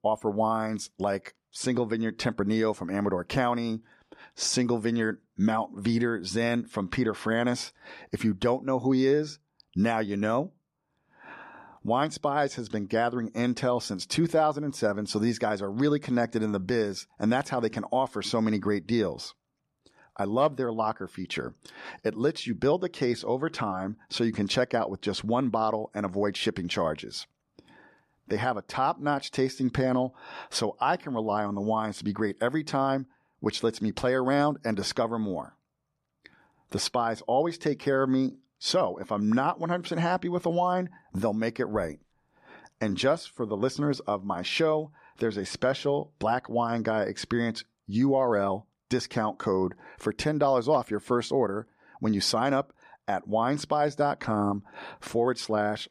offer wines like single vineyard Tempranillo from Amador County. Single Vineyard Mount Viter Zen from Peter Franis. If you don't know who he is, now you know. Wine Spies has been gathering intel since 2007, so these guys are really connected in the biz, and that's how they can offer so many great deals. I love their locker feature, it lets you build the case over time so you can check out with just one bottle and avoid shipping charges. They have a top notch tasting panel, so I can rely on the wines to be great every time. Which lets me play around and discover more. The spies always take care of me. So if I'm not 100% happy with the wine, they'll make it right. And just for the listeners of my show, there's a special Black Wine Guy experience URL discount code for $10 off your first order when you sign up at winespies.com forward slash